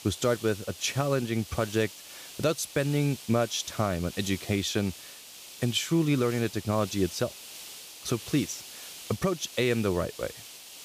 who start with a challenging project without spending much time on education and truly learning the technology itself. So please, approach AM the right way.